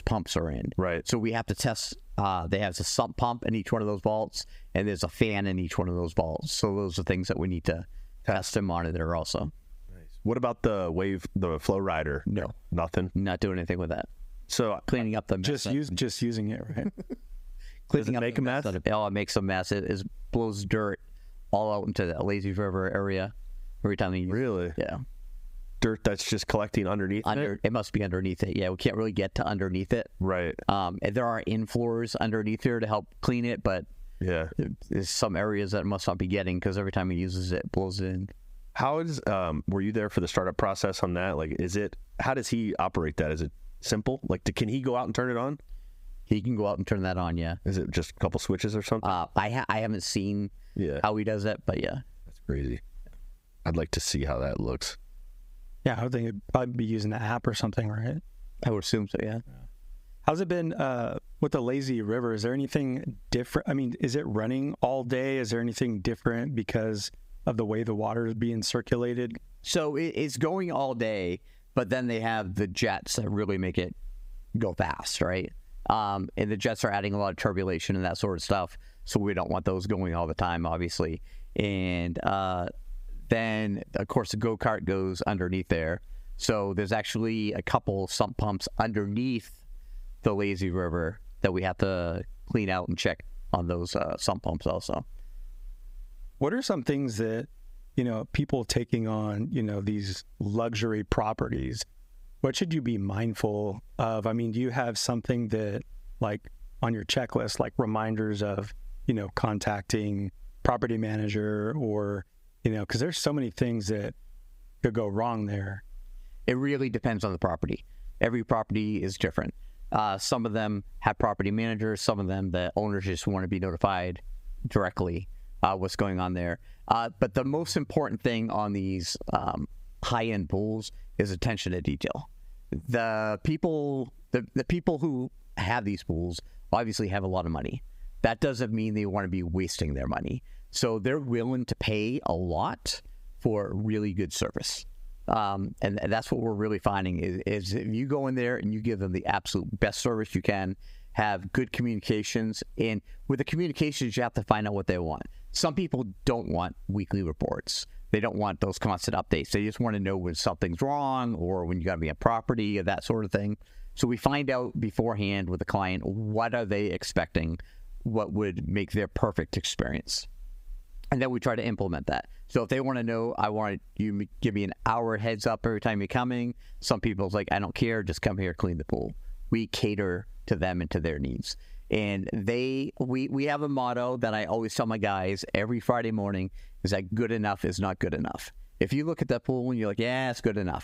pumps are in. Right. So we have to test. Uh, they have a sump pump in each one of those vaults, and there's a fan in each one of those vaults. So those are things that we need to test and monitor also. What about the wave, the flow rider? No, nothing. Not doing anything with that. So Cleaning up the mess. Just, and use, and... just using it, right? Cleaning Does it up make the a mess? mess? It, oh, it makes a mess. It is, blows dirt all out into that lazy river area every time you use really? it. Really? Yeah. Dirt that's just collecting underneath Under, it? It must be underneath it. Yeah, we can't really get to underneath it. Right. Um, There are in floors underneath here to help clean it, but yeah. there's it, some areas that it must not be getting because every time he uses it, blows it blows in. How is um? Were you there for the startup process on that? Like, is it? How does he operate that? Is it simple? Like, can he go out and turn it on? He can go out and turn that on. Yeah. Is it just a couple switches or something? Uh, I ha- I haven't seen yeah. how he does that, but yeah. That's Crazy. I'd like to see how that looks. Yeah, I would think it'd probably be using the app or something, right? I would assume so. Yeah. How's it been uh, with the lazy river? Is there anything different? I mean, is it running all day? Is there anything different because? Of the way the water is being circulated? So it's going all day, but then they have the jets that really make it go fast, right? Um And the jets are adding a lot of turbulation and that sort of stuff. So we don't want those going all the time, obviously. And uh then, of course, the go kart goes underneath there. So there's actually a couple sump pumps underneath the lazy river that we have to clean out and check on those uh, sump pumps also. What are some things that you know people taking on you know these luxury properties, what should you be mindful of? I mean, do you have something that like on your checklist, like reminders of you know contacting property manager or you know, because there's so many things that could go wrong there. It really depends on the property. Every property is different. Uh, some of them have property managers, some of them the owners just want to be notified directly. Uh, what's going on there uh, but the most important thing on these um, high-end pools is attention to detail the people the, the people who have these pools obviously have a lot of money that doesn't mean they want to be wasting their money so they're willing to pay a lot for really good service um, and, and that's what we're really finding is, is if you go in there and you give them the absolute best service you can have good communications and with the communications you have to find out what they want some people don't want weekly reports. They don't want those constant updates. They just want to know when something's wrong or when you got to be a property or that sort of thing. So we find out beforehand with the client, what are they expecting? What would make their perfect experience? And then we try to implement that. So if they want to know, I want you give me an hour heads up every time you're coming. Some people's like, I don't care. Just come here, clean the pool. We cater to them and to their needs and they we, we have a motto that i always tell my guys every friday morning is that good enough is not good enough if you look at the pool and you're like yeah it's good